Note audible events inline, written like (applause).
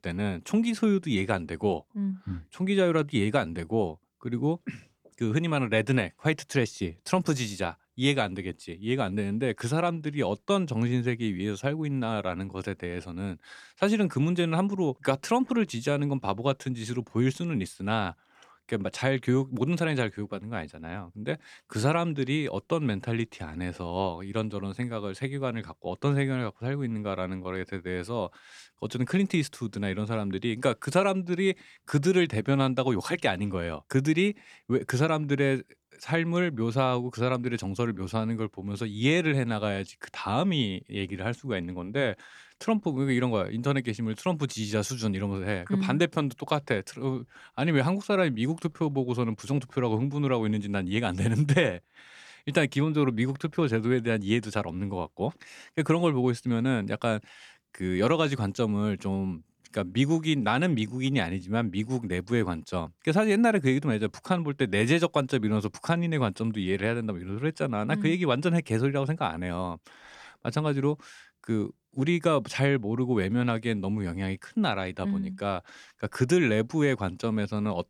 총기 소유도 이해가 안 되고 음. 총기 자유라도 이해가 안 되고 그리고 (laughs) 그 흔히 말하는 레드넥 화이트 트레시 트럼프 지지자 이해가 안 되겠지 이해가 안 되는데 그 사람들이 어떤 정신세계 위에서 살고 있나라는 것에 대해서는 사실은 그 문제는 함부로 그러니까 트럼프를 지지하는 건 바보 같은 짓으로 보일 수는 있으나 그뭐잘 교육 모든 사람이 잘 교육 받는거 아니잖아요. 근데 그 사람들이 어떤 멘탈리티 안에서 이런저런 생각을 세계관을 갖고 어떤 세계관을 갖고 살고 있는가라는 거에 대해서 어쩌든 클린트 이스트우드나 이런 사람들이 그러니까 그 사람들이 그들을 대변한다고 욕할 게 아닌 거예요. 그들이 왜그 사람들의 삶을 묘사하고 그 사람들의 정서를 묘사하는 걸 보면서 이해를 해 나가야지 그 다음이 얘기를 할 수가 있는 건데, 트럼프, 이런 거야. 인터넷 게시물 트럼프 지지자 수준 이러면서 해. 음. 그 반대편도 똑같아. 트러... 아니, 왜 한국 사람이 미국 투표 보고서는 부정투표라고 흥분을 하고 있는지난 이해가 안 되는데, 일단 기본적으로 미국 투표 제도에 대한 이해도 잘 없는 것 같고, 그런 걸 보고 있으면 약간 그 여러 가지 관점을 좀 그니까 미국인 나는 미국인이 아니지만 미국 내부의 관점 그 그러니까 사실 옛날에 그 얘기도 말이죠 북한볼때 내재적 관점이 일서 북한인의 관점도 이해를 해야 된다 고 이런 소리 했잖아 나그 음. 얘기 완전히 개소리라고 생각 안 해요. 마찬가지로 그 우리가 잘 모르고 외면하기엔 너무 영향이 큰 나라이다 보니까 음. 그들 내부의 관점에서는